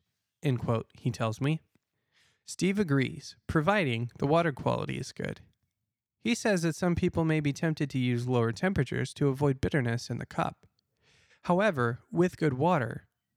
end quote, he tells me. Steve agrees, providing the water quality is good. He says that some people may be tempted to use lower temperatures to avoid bitterness in the cup. However, with good water